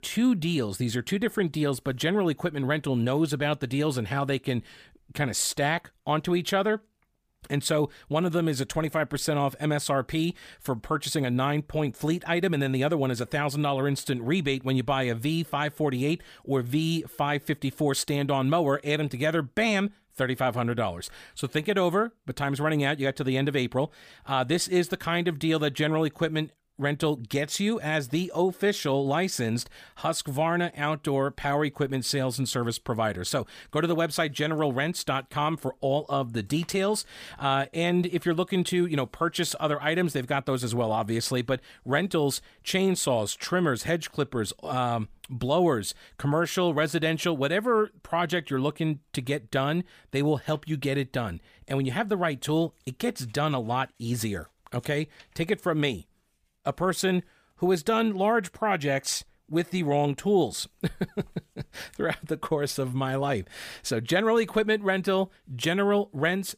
two deals. These are two different deals, but General Equipment Rental knows about the deals and how they can kind of stack onto each other. And so one of them is a 25% off MSRP for purchasing a nine point fleet item. And then the other one is a $1,000 instant rebate when you buy a V548 or V554 stand on mower. Add them together, bam, $3,500. So think it over, but time's running out. You got to the end of April. Uh, this is the kind of deal that General Equipment. Rental gets you as the official licensed Husqvarna outdoor power equipment sales and service provider. So go to the website generalrents.com for all of the details. Uh, and if you're looking to, you know, purchase other items, they've got those as well, obviously. But rentals, chainsaws, trimmers, hedge clippers, um, blowers, commercial, residential, whatever project you're looking to get done, they will help you get it done. And when you have the right tool, it gets done a lot easier. Okay, take it from me a person who has done large projects with the wrong tools throughout the course of my life. So General Equipment Rental,